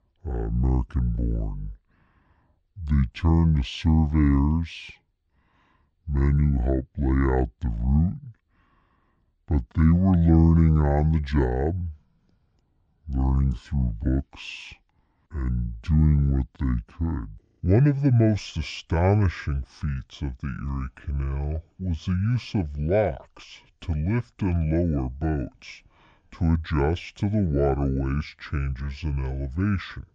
uh, American born. They turned to surveyors, men who helped lay out the route, but they were learning on the job, learning through books, and doing what they could. One of the most astonishing feats of the Erie Canal was the use of locks to lift and lower boats to adjust to the waterway's changes in elevation.